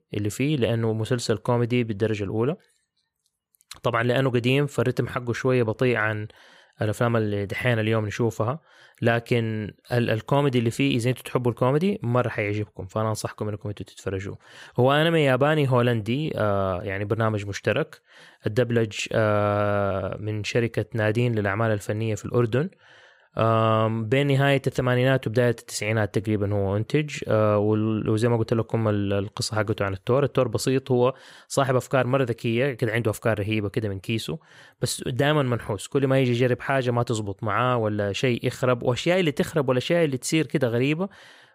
اللي فيه لأنه مسلسل كوميدي بالدرجة الأولى طبعًا لأنه قديم فرتم حقه شوية بطيء عن الأفلام اللي دحين اليوم نشوفها لكن ال- الكوميدي اللي فيه إذا أنتم تحبوا الكوميدي مرة حيعجبكم فأنا أنصحكم أنكم أنتم تتفرجوا هو أنمي ياباني هولندي آه يعني برنامج مشترك الدبلج آه من شركة نادين للأعمال الفنية في الأردن بين نهاية الثمانينات وبداية التسعينات تقريبا هو انتج وزي ما قلت لكم القصة حقته عن التور التور بسيط هو صاحب أفكار مرة ذكية كده عنده أفكار رهيبة كده من كيسه بس دائما منحوس كل ما يجي يجرب حاجة ما تزبط معاه ولا شيء يخرب وأشياء اللي تخرب ولا شيء اللي تصير كده غريبة